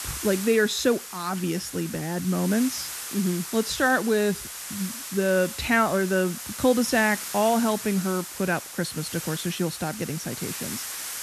like they are so obviously bad moments mm-hmm. let's start with the town or the cul de sac, all helping her put up Christmas decor so she'll stop getting citations.